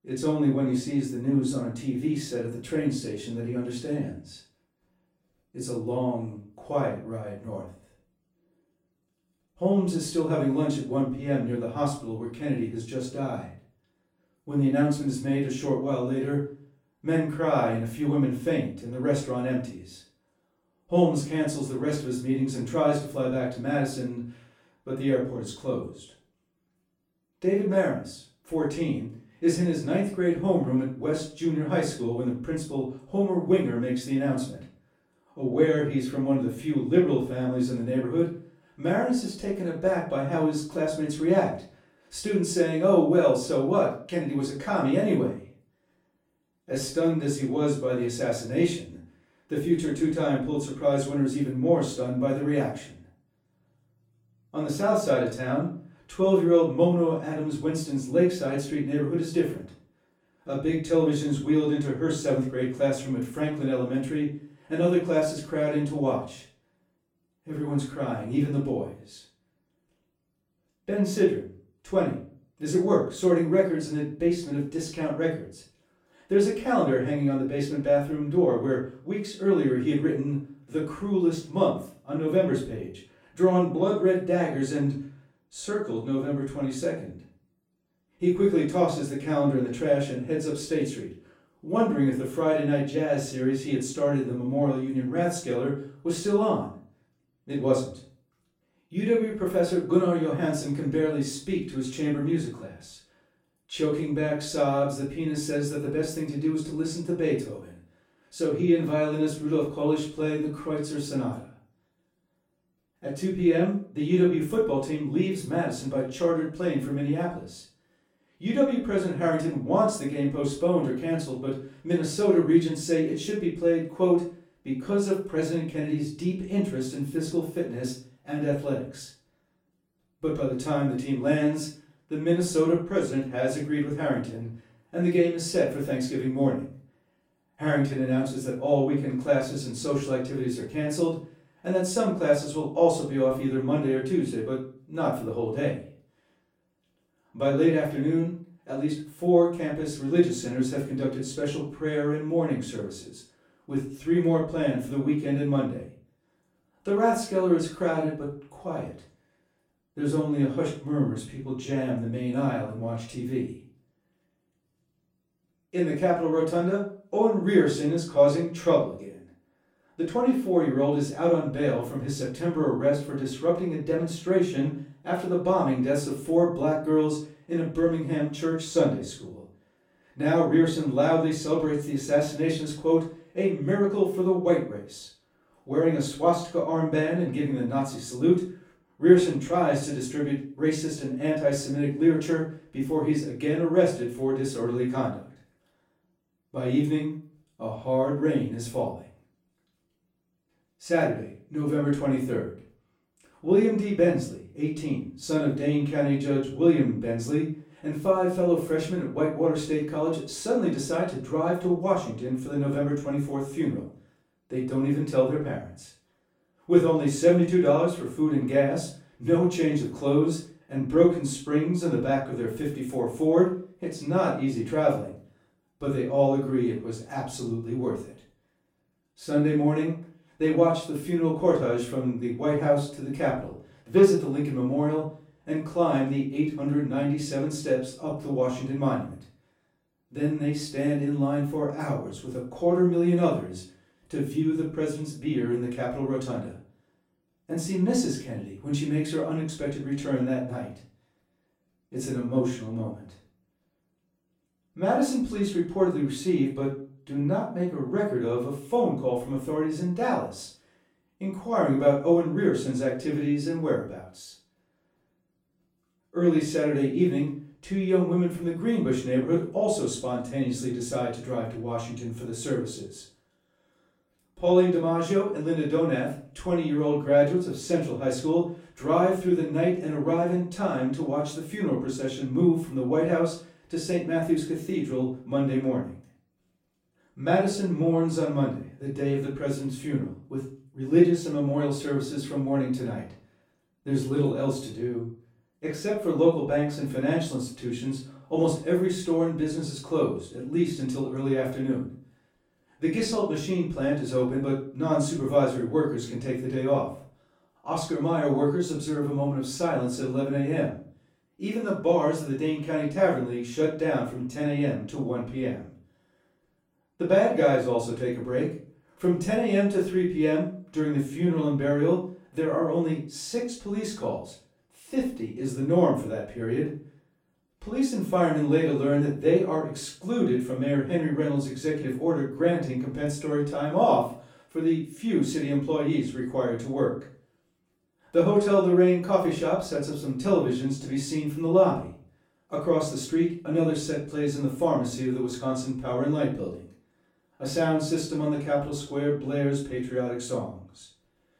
It's only when he sees the news on a TV set at the train station that he understands. It's a long, quiet ride north holmes is still having lunch at one p m near the hospital where kennedy has just died when the announcement is made a short while later men cry and a few women faint and the restaurant empties holmes cancels the rest of his meetings and tries to fly back to madison but the airport is closed. david marinus fourteen is in his ninth grade homeroom at west junior high school when the principal homer winger makes the announcement aware he's from one of the few liberal families in the neighborhood marinus is taken aback by how his classmates react students saying oh well so what kennedy was a commie anyway as stunned as he was by the assassination the future two-time pulitzer prize winner is even more stunned by the reaction. on the south side of town twelve year old mona adams winston's lakeside street neighborhood is different a big television's wheeled into her seventh grade classroom at franklin elementary and other classes crowd in to watch everyone's crying even the boys. ben sidran 20 is at work sorting records in the basement of discount records there's a calendar hanging on the basement bathroom door where weeks earlier he had written the cruelest month on november's page drawn blood red daggers and circled november twenty second he quickly tosses the calendar in the trash and heads up state street wondering if the friday night jazz series he had started the memorial union rathskeller was still on. It wasn't. UW professor Gunnar Johansson can barely speak to his chamber music class. Choking back sobs, the penis says that the best thing to do is to listen to Beethoven. So he and violinist Rudolf Kollisch play the Kreutzer Sonata. At 2 p.m., the UW football team leaves Madison by chartered plane for Minneapolis. UW president Harrington wants the game postponed or canceled, but Minnesota regents say it should be played, quote, because of president kennedy's deep interest in physical fitness and athletics. But by the time the team lands, the minnesota president has agreed with harrington and the game is set for thanksgiving morning. Harrington announces that all weekend classes and social activities are canceled and that some classes will also be off either monday or tuesday, but not for the whole day. By late afternoon, at least four campus religious centers have conducted special prayer and morning services with three more planned for the weekend and Monday. The Rathskeller is crowded but quiet. There's only a hushed murmur as people jam the main aisle and watch TV. In the Capitol Rotunda, Owen Reerson is causing trouble again. The twenty-four-year-old is out on bail from his September arrest for disrupting a demonstration after the bombing deaths of four black girls in a Birmingham church Sunday school. Now, Reerson loudly celebrates the assassination as, quote, a miracle for the white race. Wearing a swastika armband and giving the Nazi salute, Reerson tries to distribute racist and anti Semitic literature before he's again arrested for disorderly conduct. By evening, a hard rain is falling. Saturday, November 23rd. William D. Bensley, 18, son of Dane County Judge William Bensley, and five fellow freshmen at Whitewater State College suddenly decide to drive to Washington for the November 24th funeral. They don't even tell their parents. With only $72 for food and gas, no change of clothes, and broken springs in the back of their 54 Ford, it's not easy traveling, but they all agree it was absolutely worth it. Sunday morning, they watch the funeral cortege from the White House to the Capitol, visit the Lincoln Memorial, and climb the 897 steps up the Washington Monument. Then they stand in line for hours with a quarter million others to view the President's beer in the Capitol Rotunda and see Mrs. Kennedy when she makes her unexpected return that night. It's an emotional moment. Madison police reportedly received but do not make a record of a phone call from authorities in Dallas, inquiring about Owen Reerson's activities and whereabouts. Early Saturday evening, two young women from the Greenbush neighborhood also spontaneously decide to drive to Washington for the services. Pauline DiMaggio and Linda Donath, 20-year-old graduates of Central High School, drive through the night and arrive in time to watch the funeral procession move from the White House to St. Matthew's Cathedral Monday morning. Madison mourns on Monday, the day of the president's funeral, with religious and memorial services from morning to night. There's little else to do. Except for local banks and financial institutions, almost every store and business is closed, at least until early afternoon. The Gisholt machine plant is open, but non supervisory workers can take the day off. Oscar Meyer workers observe a moment of silence at eleven AM. Even the bars of the Dane County Tavern League shut down from ten AM to one PM. The bad guys also take a break. From 10 a.m. to 3 p.m., during the funeral and burial, there are only six police calls. Fifty is the norm for that period. Police and firemen later learn that they are excluded from Mayor Henry Reynolds' executive order granting compensatory time off for the few city employees required to work. The Hotel Lorraine Coffee Shop sets up some televisions to be seen from the lobby. Across the street, another set plays in the pharmacy of the Wisconsin Power and Light Building. A sound system on the Capitol Square blares patriotic songs.